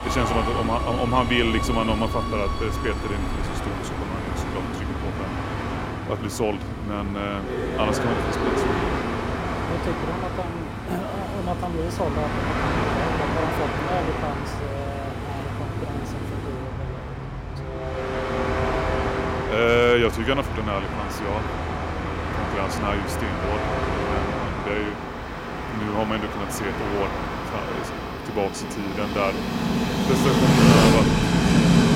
Det känns som att om han, om han vill, liksom, om man fattar att speltiden inte blir så stor så kommer han ju såklart trycka på för att bli såld. Men annars kan det finnas plats för honom. Vad tycker du om att han, om att han blir såld, och att han är på väg bort? Har han fått en ärlig chans? Är konkurrensen för hård? Eller hur, hur ser du på det? Jag tycker han har fått en ärlig chans, ja. Konkurrensen är ju stenhård. Men det är ju... Nu har man ju kunnat se ett år tillbaka i tiden där prestationerna har varit liksom